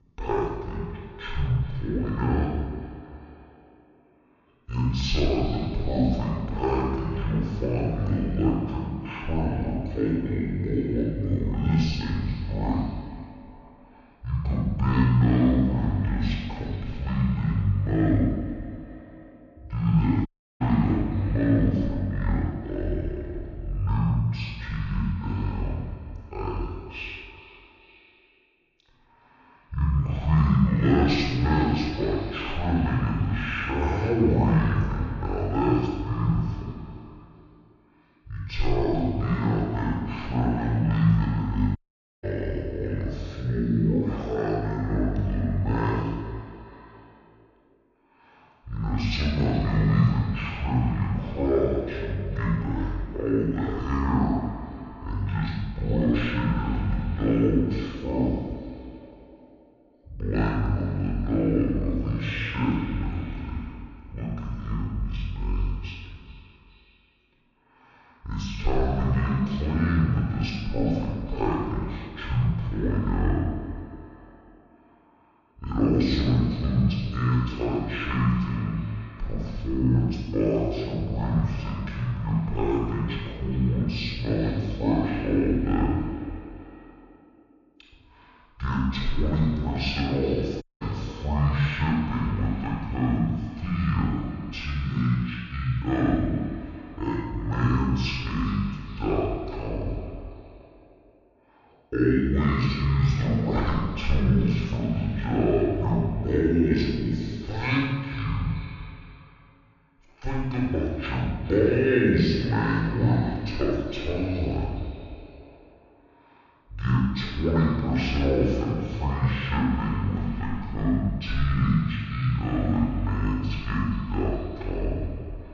Package 2.0. Inside the Perfect Package, you'll find the electric trimmer called the lawn mower. This thing's great. You could bend over and just completely mow, do that straight up mow from your uh, newts to your damn ass. You can create less mess by trimming in the shower, even. Now, that's beautiful you tired of being out there trimming leaving it in uh, on the floor hiding it under the mat you know sometimes you'll even trim your crotch and get the all the hair and just brush it into the dog's fur. blame it on the dog oh he's shedding over there look at him he's nasty it's time to get clean with this perfect package 2.0 it also includes anti chafing performance boxer briefs that keep your package cool and smelling fresh all day. Get 20% off and free shipping with the code THEO, T H E O, at manscaped.com. Always use the right tools for the job. Your balls will thank you. Think about your balls, man. We're in a tough time. Get 20% off and free shipping with the code T H E O at manscaped.com.